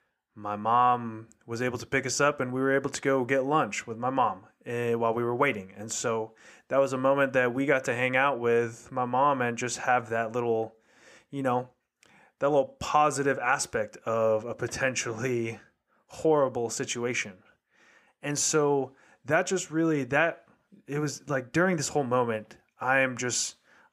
my mom was able to pick us up, and we were able to go get lunch with my mom while we were waiting. And so that was a moment that we got to hang out with my mom and just have that little, you know, that little positive aspect of a potentially Horrible situation. And so that just really, that it was like during this whole moment, I am just,